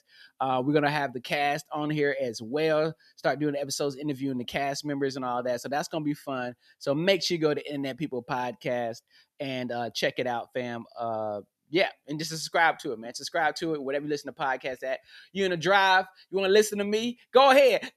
Uh, we're going to have the cast on here as well. Start doing episodes, interviewing the cast members and all that. So, that's going to be fun. So, make sure you go to Internet People Podcast and uh, check it out, fam. Uh, yeah, and just subscribe to it, man. Subscribe to it, whatever you listen to podcasts at. You in a drive, you want to listen to me, go